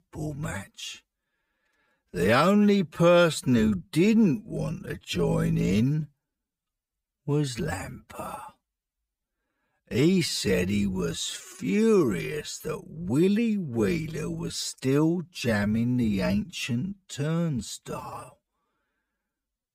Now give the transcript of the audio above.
match. The only person who didn't want to join in was Lampa. He said he was furious that Willie Wheeler was still jamming the ancient turnstile.